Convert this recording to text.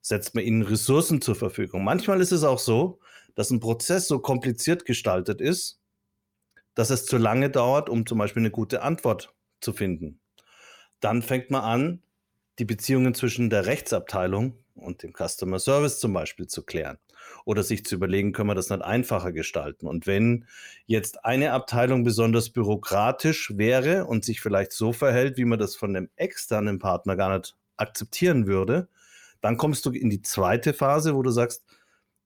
setzt man ihnen Ressourcen zur Verfügung. Manchmal ist es auch so, dass ein Prozess so kompliziert gestaltet ist, dass es zu lange dauert, um zum Beispiel eine gute Antwort zu finden. Dann fängt man an, die Beziehungen zwischen der Rechtsabteilung und dem Customer Service zum Beispiel zu klären oder sich zu überlegen, können wir das nicht einfacher gestalten. Und wenn jetzt eine Abteilung besonders bürokratisch wäre und sich vielleicht so verhält, wie man das von einem externen Partner gar nicht akzeptieren würde, dann kommst du in die zweite Phase, wo du sagst,